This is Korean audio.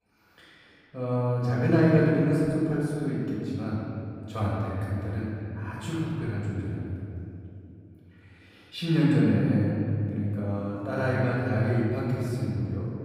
어, 작은 아이가 들으면 섭섭할 수도 있겠지만, 저한테 큰딸은 아주 각별한 존재랍니다. 10년 전에, 그러니까 딸아이가 대학에 입학했을 무렵,